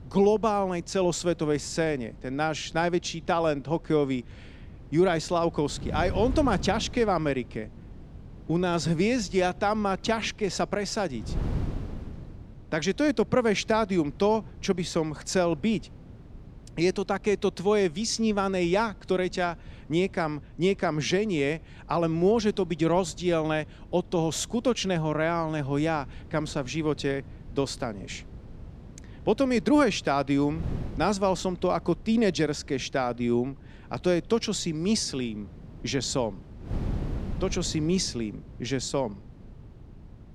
globálnej celosvetovej scéne. Ten náš najväčší talent, hokejový Juraj Slavkovský. Aj on to má ťažké v Amerike. U nás hviezdi a tam má ťažké sa presadiť. Takže to je to prvé štádium, to, čo by som chcel byť. Je to takéto tvoje vysnívané ja, ktoré ťa niekam, niekam ženie, ale môže to byť rozdielne od toho skutočného reálneho ja, kam sa v živote dostaneš. Potom je druhé štádium, nazval som to ako tínedžerské štádium a to je to, čo si myslím, že som. To, čo si myslím, že som.